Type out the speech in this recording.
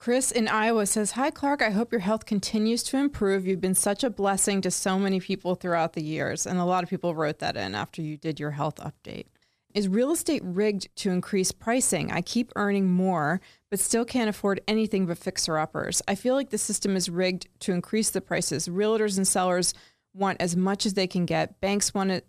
Chris in Iowa says, Hi, Clark. I hope your health continues to improve. You've been such a blessing to so many people throughout the years. And a lot of people wrote that in after you did your health update. Is real estate rigged to increase pricing? I keep earning more, but still can't afford anything but fixer uppers. I feel like the system is rigged to increase the prices. Realtors and sellers want as much as they can get, banks want